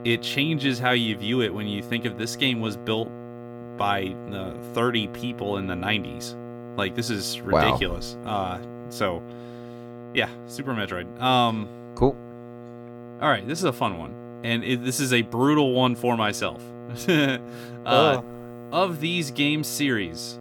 it changes how you view it when you think of this game was built by uh, 30 people in the 90s. Like, this is ridiculous. Wow. Uh, so yeah, Super Metroid. Um, cool. All right, this is a fun one. And it, this is a brutal one for myself. uh, of these game series,